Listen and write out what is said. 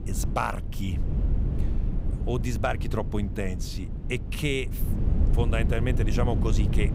sbarchi o di sbarchi troppo intensi e che fondamentalmente diciamo così, che,